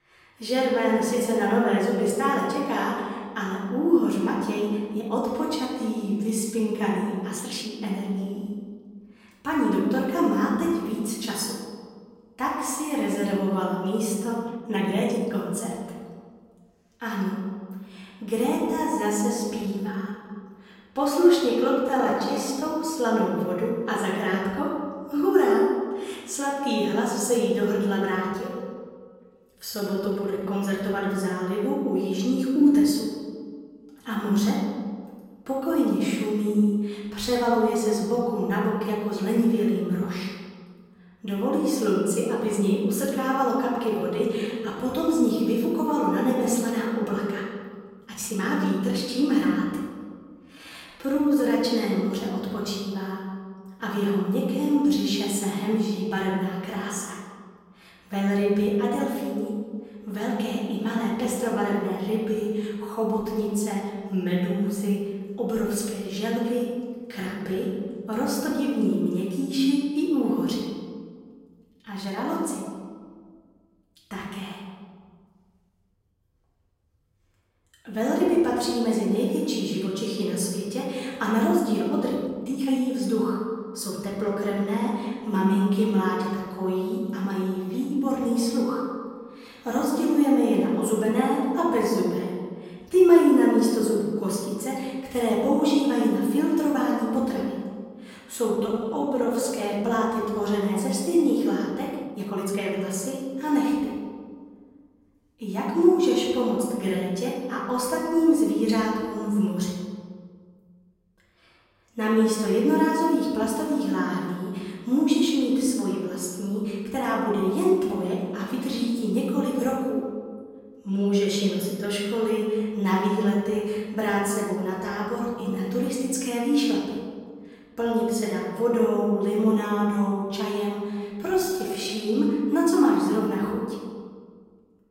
Žermén sice na nové zuby stále čeká, ale úhoř Matěj je odpočatý, vyspinkaný a srší energií. Paní doktorka má teď víc času. Tak si rezervovala místo na Grétin koncert. Ano, Gréta zase zpívá. Poslušně kloktala čistou slanou vodu a zakrátko, hurá, sladký hlas se jí do hrdla vrátil. V sobotu bude koncertovat v zálivu u jižních útesů. A moře? Pokojně šumí, převaluje se z boku na bok jako zlenivělý mrož. Dovolí slunci, aby z něj usrkávalo kapky vody a potom z nich vyfukovalo na nebeslaná oblaka. Ať si má vítr s čím hrát. Průzračné moře odpočívá a v jeho měkkém břiše se hemží barevná krása. Velryby a delfíni velké i malé pestrobarevné ryby, chobotnice, medúzy, obrovské želvy, kraby, rostodivní měkýši i úhoři. A žraloci? Také. Velryby patří mezi největší živočichy na světě a na rozdíl od ryb dýchají vzduch. Jsou teplokrevné, maminky mláďata kojí a mají výborný sluch rozdělujeme je na ozubené a bezzubé. Ty mají na místo zubů kostice, které používají na filtrování potravy. Jsou to obrovské pláty tvořené ze stejných látek, jako lidské vlasy a nechty. Jak můžeš pomoct Grétě a ostatním zvířátkům v moři? Na místo jednorázových plastových láhví můžeš mít svoji vlastní, která bude jen tvoje a vydrží ti několik roků. Můžeš ji nosit do školy, na výlety, brát sebou na tábor i na turistické výšlapy. Plnit se dá vodou, limonádou, čajem, prostě vším, na co máš zrovna chuť.